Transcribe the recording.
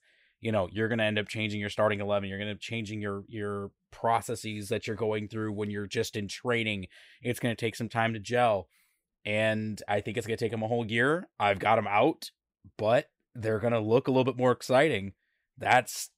You know you're going to end up changing your starting eleven. You're going to changing your your processes that you're going through when you're just in training. It's going to take some time to gel, and I think it's going to take them a whole year. I've got them out, but they're going to look a little bit more exciting. That's